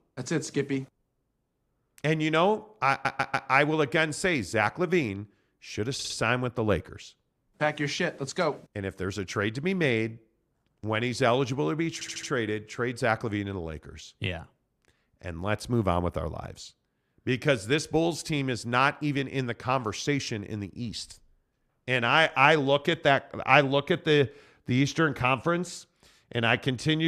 That's it, Skippy. And you know, I, I will again say Zach Levine should have signed with the Lakers. Pack your shit. Let's go. And if there's a trade to be made when he's eligible to be traded, trade Zach Levine to the Lakers. Yeah. And let's move on with our lives. Because this Bulls team is not even in the conversation in the East. And I I look at that I look at the the Eastern Conference and I